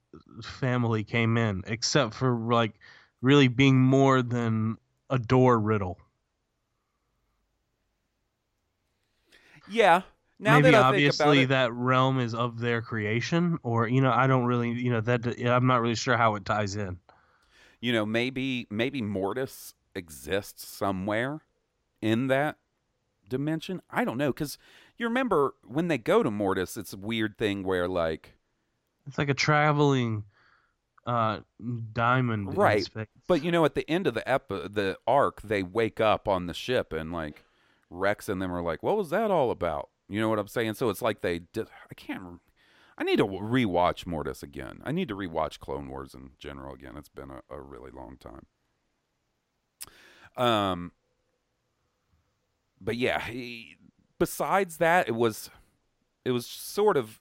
family came in, except for like really being more than a door riddle. Yeah, now maybe that obviously that realm is of their creation, or you know, I don't really, you know, that I'm not really sure how it ties in you know maybe maybe mortis exists somewhere in that dimension i don't know because you remember when they go to mortis it's a weird thing where like it's like a traveling uh, diamond Right. Aspect. but you know at the end of the ep- the arc they wake up on the ship and like rex and them are like what was that all about you know what i'm saying so it's like they di- i can't remember i need to rewatch mortis again i need to rewatch clone wars in general again it's been a, a really long time um, but yeah he, besides that it was it was sort of